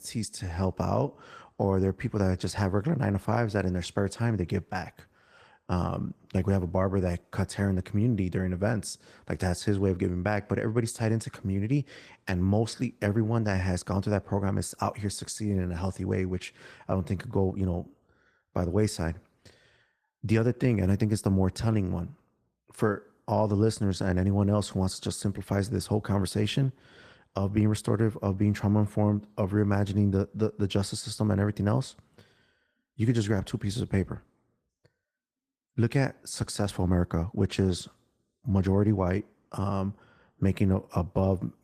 to help out, or there are people that just have regular nine to fives that, in their spare time, they give back. Um, like, we have a barber that cuts hair in the community during events. Like, that's his way of giving back. But everybody's tied into community. And mostly everyone that has gone through that program is out here succeeding in a healthy way, which I don't think could go, you know, by the wayside. The other thing, and I think it's the more telling one for all the listeners and anyone else who wants to just simplify this whole conversation of being restorative, of being trauma informed, of reimagining the, the the justice system and everything else, you could just grab two pieces of paper look at successful america which is majority white um, making a, above